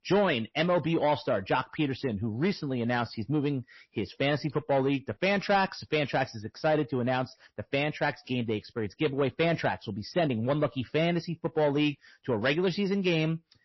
Join MLB All Star Jock Peterson, who recently announced he's moving his fantasy football league to Fantrax. Fantrax is excited to announce the Fantrax game day experience giveaway fan will be sending one lucky fantasy football league to a regular season game